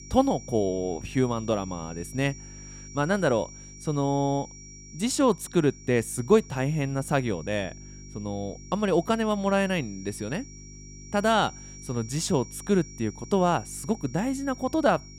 とのこうヒューマンドラマーですね。まあ、なんだろうその。辞書を作るってすごい。大変な作業で、そのあんまりお金はもらえないんですよね。ただ、その辞書を作るっていうことはすごく大事なことだっ